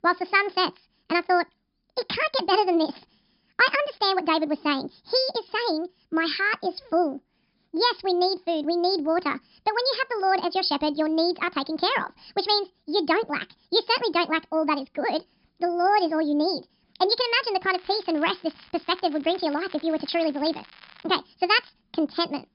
Whilst the sun sets, and I thought, it can't get better than this. I understand what David was saying. He is saying, My heart is full. Yes, we need food, we need water. But when you have the Lord as your shepherd, your needs are taken care of, which means you don't lack. You certainly don't lack all that is good. The Lord is all you need. And you can imagine the kind of peace and rest this perspective would bring to your life if you were to truly believe it. Okay, so that's contentment.